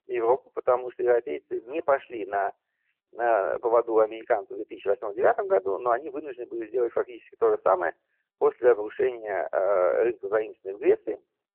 в Европу, потому что европейцы не пошли на, на, поводу американцев в 2008-2009 году, но они вынуждены были сделать фактически то же самое после обрушения а, рынка взаимствования в Греции